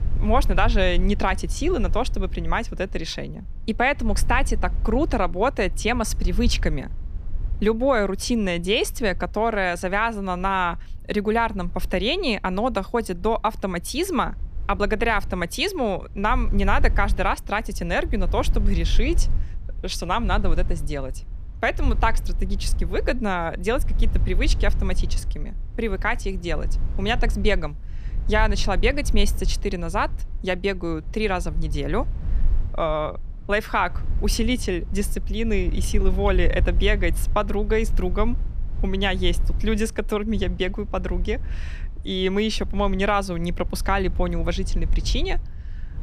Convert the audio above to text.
Можно даже не тратить силы на то, чтобы принимать вот это решение. И поэтому, кстати, так круто работает тема с привычками. Любое рутинное действие, которое завязано на регулярном повторении, оно доходит до автоматизма. А благодаря автоматизму нам не надо каждый раз тратить энергию на то, чтобы решить, что нам надо вот это сделать. Поэтому так стратегически выгодно делать какие-то привычки автоматическими, привыкать их делать. У меня так с бегом. Я начала бегать месяца четыре назад. Я бегаю три раза в неделю. Лайфхак, усилитель дисциплины и силы воли — это бегать с подругой, с другом. У меня есть тут люди, с которыми я бегаю, подруги. И мы еще, по-моему, ни разу не пропускали по неуважительной причине.